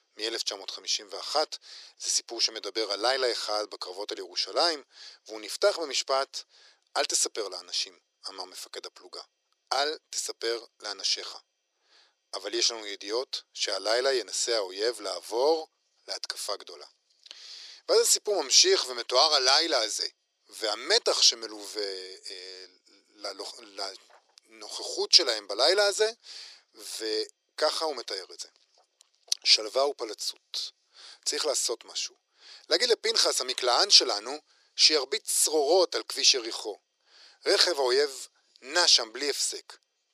מ-1951, זה סיפור שמדבר על לילה אחד בקרבות על ירושלים, והוא נפתח במשפט, אל תספר לאנשים, אמר מפקד הפלוגה, אל תספר לאנשיך. אבל יש לנו ידיעות שהלילה ינסה האויב לעבור להתקפה גדולה. ואז הסיפור ממשיך ומתואר הלילה הזה. והמתח שמלווה אה, ל... לנוכחות שלהם בלילה הזה, וככה הוא מתאר את זה. שלווה ופלצות. צריך לעשות משהו. להגיד לפנחס, המקלען שלנו, שירביט צרורות על כביש יריחו. רכב האויב נע שם בלי הפסק.